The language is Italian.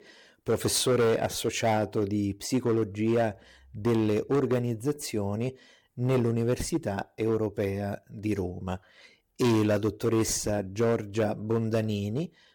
professore associato di psicologia delle organizzazioni nell'Università Europea di Roma, e la dottoressa Giorgia Bondanini,